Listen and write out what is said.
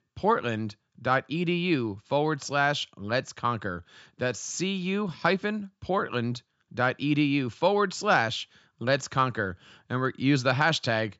forward slash let's conquer. That's cu-portland.edu forward slash let's conquer. And we're, use the hashtag